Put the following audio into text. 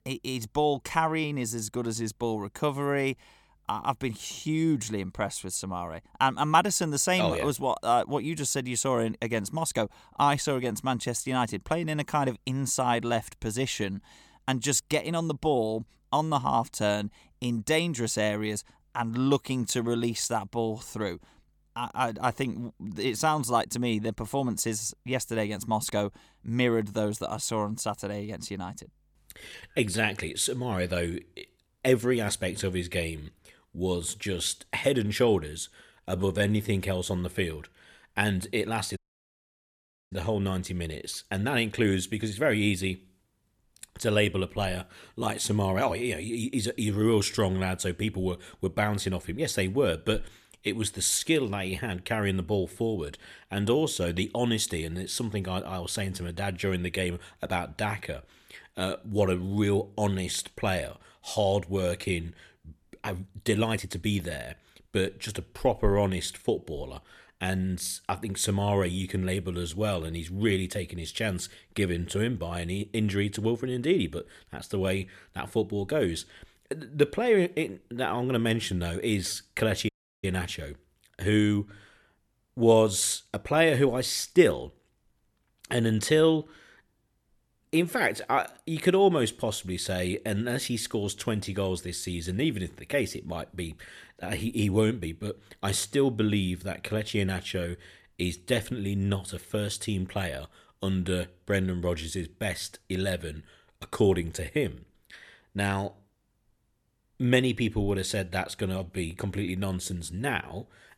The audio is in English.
his ball carrying is as good as his ball recovery. I've been hugely impressed with Samare. and Madison. The same was oh, yeah. what uh, what you just said. You saw in against Moscow. I saw against Manchester United playing in a kind of inside left position and just getting on the ball on the half turn in dangerous areas and looking to release that ball through. I, I, I think it sounds like to me the performances yesterday against Moscow mirrored those that I saw on Saturday against United. Exactly. Samara, though, every aspect of his game was just head and shoulders above anything else on the field. And it lasted the whole 90 minutes. And that includes, because it's very easy to label a player like Samari, oh, yeah, he's a, he's a real strong lad. So people were, were bouncing off him. Yes, they were. But it was the skill that he had carrying the ball forward. And also the honesty. And it's something I, I was saying to my dad during the game about Dakar. Uh, what a real honest player, hard-working, I'm delighted to be there, but just a proper honest footballer. And I think Samara, you can label as well, and he's really taken his chance, given to him by an injury to Wilfred Ndidi, but that's the way that football goes. The player in, that I'm going to mention, though, is Kalechi Inacho, who was a player who I still, and until in fact, I, you could almost possibly say unless he scores 20 goals this season, even if the case, it might be, uh, he, he won't be. but i still believe that colecionacho is definitely not a first team player under brendan rogers' best 11, according to him. now, many people would have said that's going to be completely nonsense now,